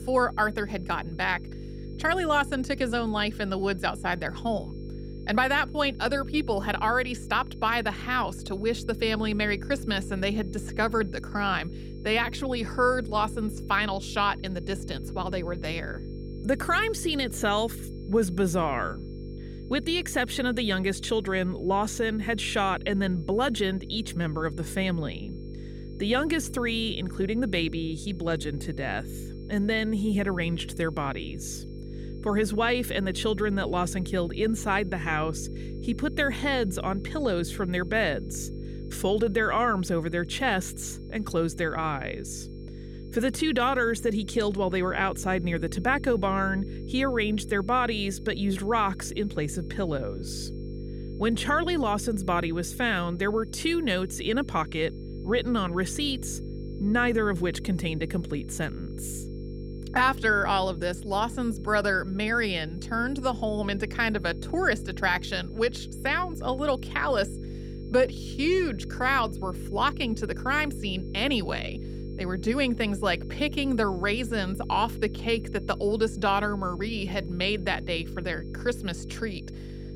Arthur had gotten back, Charlie Lawson took his own life in the woods outside their home. And by that point, other people had already stopped by the house to wish the family Merry Christmas, and they had discovered the crime. They actually heard Lawson's final shot in the distance while they were there. The crime scene itself was bizarre. With the exception of the youngest children, Lawson had shot and then bludgeoned each member of the family. The youngest three, including the baby, he bludgeoned to death, and then he had arranged their bodies. For his wife and the children that Lawson killed inside the house, he put their heads on pillows from their beds, folded their arms over their chests, and closed their eyes. For the two daughters that he killed while they were outside near the tobacco barn, he arranged their bodies but used rocks in place of pillows. When Charlie Lawson's body was found, there were two notes in a pocket written on receipts, neither of which contained a complete sentence. After all of this, Lawson's brother, Marion, turned the home into kind of a tourist attraction, which sounds a little callous, but huge crowds were flocking to the crime scene anyway. They were doing things like picking the raisins off the cake that the oldest daughter Marie had made that day for their Christmas treat.